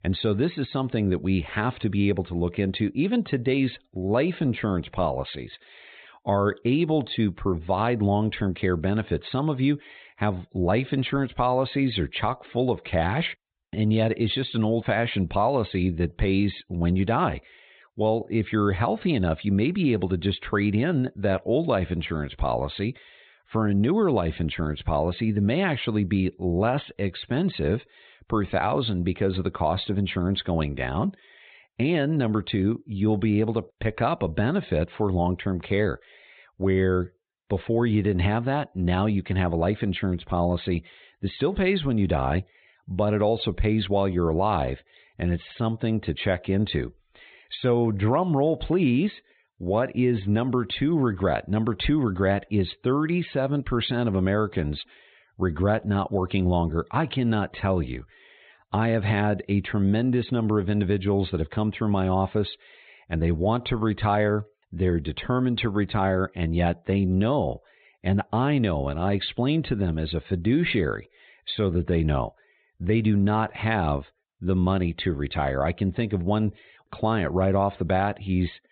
And so this is something that we have to be able to look into, even today's life insurance policies are able to provide long-term care benefits. Some of you have life insurance policies or chock full of cash, and yet it's just an old-fashioned policy that pays when you die. Well, if you're healthy enough, you may be able to just trade in that old life insurance policy for a newer life insurance policy that may actually be less expensive per thousand because of the cost of insurance going down. And number two, you'll be able to pick up a benefit for long term care. Where before you didn't have that, now you can have a life insurance policy that still pays when you die, but it also pays while you're alive. And it's something to check into. So, drum roll, please. What is number two regret? Number two regret is 37% of Americans regret not working longer. I cannot tell you. I have had a tremendous number of individuals that have come through my office and they want to retire. They're determined to retire and yet they know and I know and I explained to them as a fiduciary so that they know they do not have the money to retire. I can think of one client right off the bat. He's